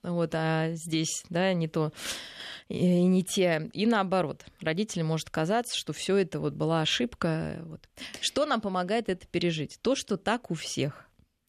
вот а здесь да не то и не те и наоборот родители может казаться что все это вот была ошибка вот. что нам помогает это пережить то что так у всех